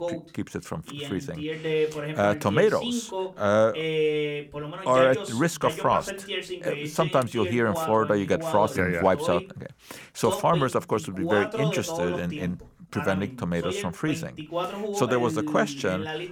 pre- keeps it from f- freezing. Uh, tomatoes uh, are at risk of frost. Uh, sometimes you'll hear in Florida you get frost yeah, and it yeah. wipes out. Okay. So, farmers, of course, would be very interested in, in preventing tomatoes from freezing. So, there was a the question